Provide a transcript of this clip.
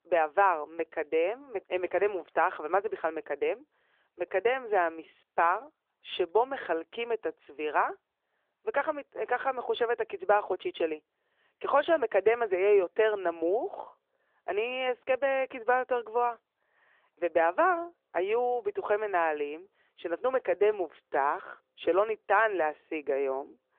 בעבר מקדם, מקדם מובטח, אבל מה זה בכלל מקדם? מקדם זה המספר שבו מחלקים את הצבירה וככה מחושבת הקצבה החודשית שלי. ככל שהמקדם הזה יהיה יותר נמוך, אני אזכה בקצבה יותר גבוהה. ובעבר, היו ביטוחי מנהלים שנתנו מקדם מובטח, שלא ניתן להשיג היום,